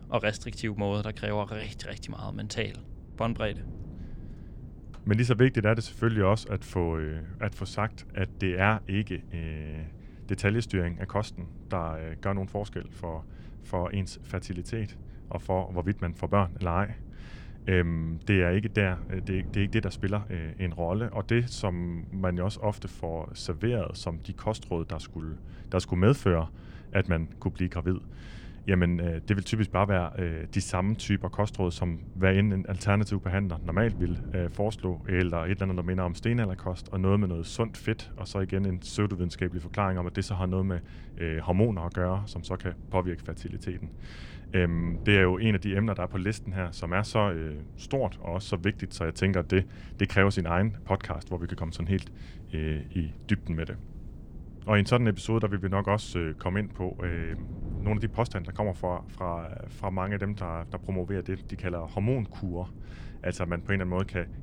og restriktiv måde, der kræver rigtig, rigtig meget mental båndbredde. Men lige så vigtigt er det selvfølgelig også at få, øh, at få sagt, at det er ikke øh, detaljestyring af kosten, der øh, gør nogen forskel for, for ens fertilitet og for, hvorvidt man får børn eller ej. Øhm, det, er ikke der. Det, er, det er ikke det, der spiller øh, en rolle. Og det, som man jo også ofte får serveret som de kostråd, der skulle, der skulle medføre, at man kunne blive gravid jamen det vil typisk bare være de samme typer kostråd, som hvad en alternativ behandler normalt vil foreslå, eller et eller andet, der minder om stenalderkost, og noget med noget sundt fedt, og så igen en pseudovidenskabelig forklaring om, at det så har noget med hormoner at gøre, som så kan påvirke fertiliteten. Det er jo en af de emner, der er på listen her, som er så stort og også så vigtigt, så jeg tænker, at det kræver sin egen podcast, hvor vi kan komme sådan helt i dybden med det. Og i en sådan episode, der vil vi nok også øh, komme ind på øh, nogle af de påstande, der kommer fra, fra, fra mange af dem, der, der promoverer det, de kalder hormonkurer. Altså at man på en eller anden måde kan,